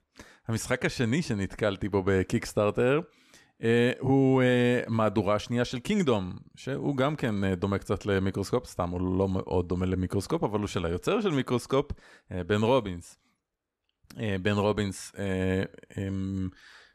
המשחק השני שנתקלתי בו בקיקסטארטר, Uh, הוא uh, מהדורה שנייה של קינגדום שהוא גם כן uh, דומה קצת למיקרוסקופ סתם הוא לא מאוד דומה למיקרוסקופ אבל הוא של היוצר של מיקרוסקופ uh, בן רובינס. Uh, בן רובינס uh, um,